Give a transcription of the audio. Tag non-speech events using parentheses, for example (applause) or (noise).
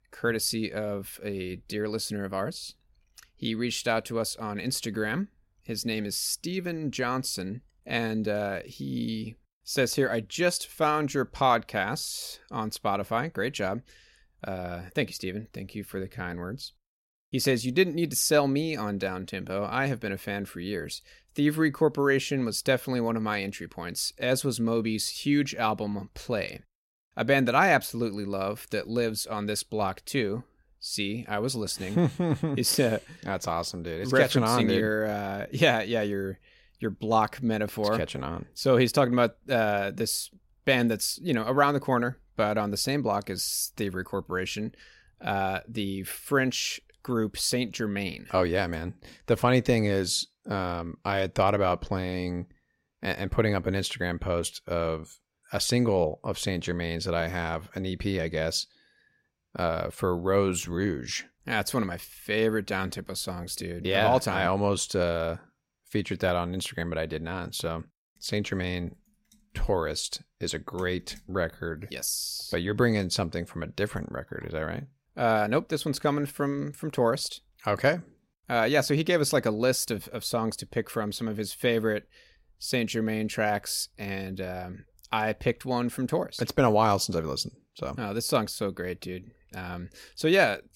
courtesy of a dear listener of ours. He reached out to us on Instagram. His name is Steven Johnson. And uh, he says here I just found your podcast on Spotify. Great job. Uh, thank you, Steven. Thank you for the kind words. He says, you didn't need to sell me on down tempo. I have been a fan for years. Thievery Corporation was definitely one of my entry points, as was Moby's huge album, Play. A band that I absolutely love that lives on this block, too. See? I was listening. (laughs) he's, uh, that's awesome, dude. It's referencing catching on, dude. Your, uh, yeah, yeah your, your block metaphor. It's catching on. So he's talking about uh, this band that's you know around the corner, but on the same block as Thievery Corporation. Uh, the French group saint germain oh yeah man the funny thing is um i had thought about playing and putting up an instagram post of a single of saint germain's that i have an ep i guess uh for rose rouge that's yeah, one of my favorite down songs dude yeah of all time. i almost uh featured that on instagram but i did not so saint germain tourist is a great record yes but you're bringing something from a different record is that right uh nope this one's coming from from tourist okay uh yeah so he gave us like a list of, of songs to pick from some of his favorite saint germain tracks and um, i picked one from tourist it's been a while since i've listened so oh, this song's so great dude um so yeah